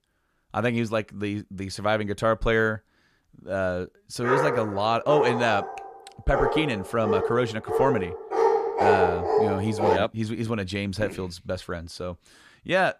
I think he was like the the surviving guitar player, uh, so there's like a lot. Oh, and uh, Pepper Keenan from Corrosion of Conformity, uh, you know he's one yep. of he's he's one of James Hetfield's best friends. So,